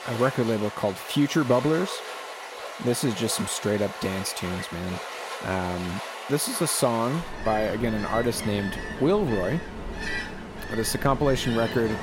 a, a record label called Future Bubblers. This is just some straight up dance tunes, man. Um, this is a song by again an artist named Will Roy. This is a compilation record.